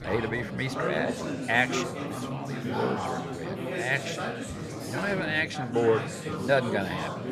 A to B for me strategy, action. And that's why all these words are in red, action. If you don't have an action board, ain't nothing going to happen.